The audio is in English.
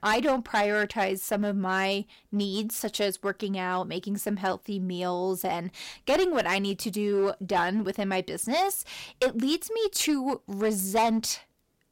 I don't prioritize some of my needs, such as working out, making some healthy, healthy meals and getting what i need to do done within my business it leads me to resent